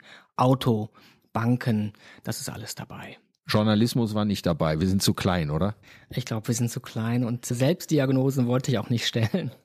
Auto, Banken, das ist alles dabei. Journalismus war nicht dabei, wir sind zu klein, oder? Ich glaube, wir sind zu klein und Selbstdiagnosen wollte ich auch nicht stellen.